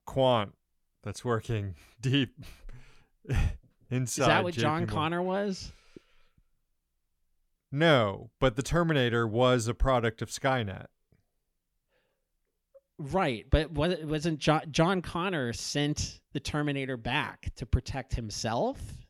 quant that's working deep inside. Is that what John Connor was? No, but the Terminator was a product of Skynet. Right, but wasn't jo- John Connor sent the Terminator back to protect himself?